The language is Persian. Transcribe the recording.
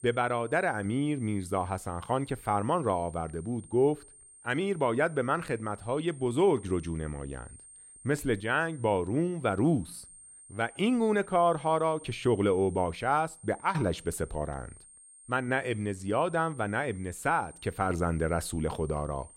به برادر امیر میرزا حسن خان که فرمان را آورده بود گفت امیر باید به من خدمتهای بزرگ رجوع نمایند مثل جنگ با روم و روس و این گونه کارها را که شغل او باشه است به اهلش بسپارند من نه ابن زیادم و نه ابن سعد که فرزند رسول خدا را